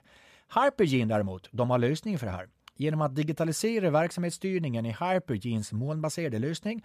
Hypergene däremot, de har lösning för det här. Genom att digitalisera verksamhetsstyrningen i Hypergenes molnbaserade lösning,